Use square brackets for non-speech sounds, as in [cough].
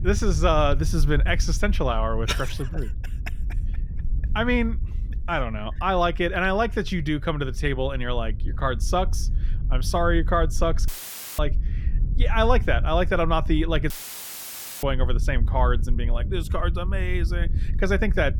this is uh this has been existential hour with the [laughs] brewed I mean, I don't know. I like it, and I like that you do come to the table and you're like, your card sucks. I'm sorry, your card sucks. Like, yeah, I like that. I like that. I'm not the like. It's fanboying over the same cards and being like, this card's amazing. Because I think that